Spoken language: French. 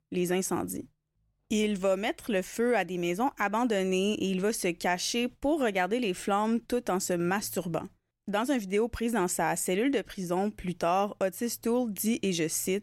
les incendies. Il va mettre le feu à des maisons abandonnées et il va se cacher pour regarder les flammes tout en se masturbant. Dans une vidéo prise dans sa cellule de prison plus tard, Otis Stuhl dit, et je